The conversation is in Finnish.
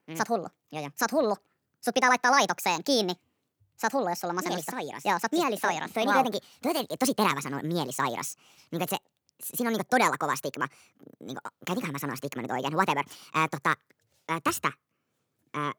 Sä oot hullu. Joo, jo. Sä oot hullu. Sut pitää laittaa laitokseen kiinni. saat oot hullu, jos sulla on masennusta. Mielisairas. Joo, sä oot siis... mielisairas. Toi, toi, wow. niinku jotenkin, toi jotenkin, tosi terävä sanoa mielisairas. Niinku se, siinä on niinku todella kova stigma. Niinku, käytinköhän mä sanoa stigma nyt oikein? Whatever. Äh, tota, äh, tästä... Äh,